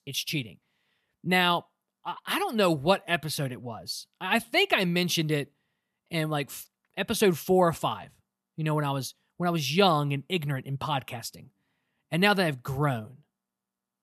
it's cheating now i don't know what episode it was i think i mentioned it in like episode 4 or 5 you know when i was when I was young and ignorant in podcasting, and now that I've grown